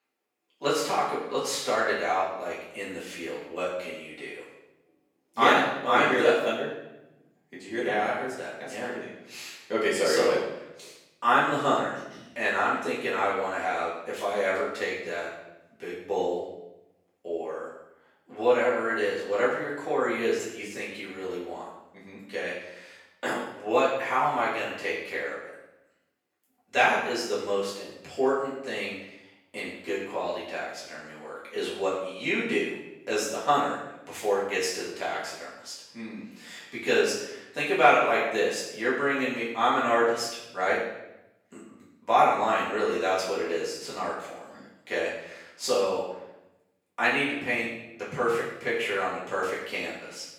let's talk, let's start it out like in the field. What can you do? Yeah. i oh, you I'm hear the, that thunder? Did you hear that? Yeah, I heard that's that. That's, that's crazy. Yeah. Okay, sorry, so, go ahead. I'm the hunter, and I'm thinking I want to have, if I ever take that, Big bull, or whatever it is, whatever your quarry is that you think you really want. Mm-hmm. Okay. what, how am I going to take care of it? That is the most important thing in good quality taxidermy work is what you do as the hunter before it gets to the taxidermist. Hmm. Because think about it like this you're bringing me, I'm an artist, right? Bottom line, really, that's what it is. It's an art form. Right. Okay so i need to paint the perfect picture on the perfect canvas.